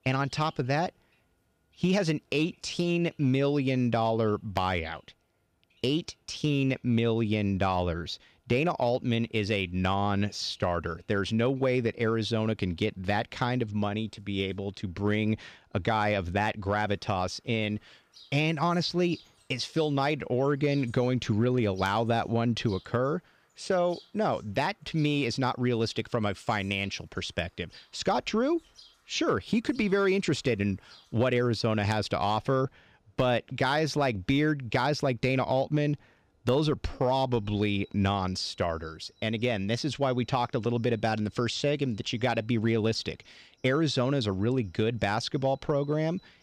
And on top of that, he has an $18 million buyout. $18 million. Dana Altman is a non starter. There's no way that Arizona can get that kind of money to be able to bring a guy of that gravitas in. And honestly, is Phil Knight, Oregon, going to really allow that one to occur? So, no, that to me is not realistic from a financial perspective. Scott Drew, sure, he could be very interested in what Arizona has to offer. But guys like Beard, guys like Dana Altman, those are probably non starters. And again, this is why we talked a little bit about in the first segment that you got to be realistic. Arizona is a really good basketball program.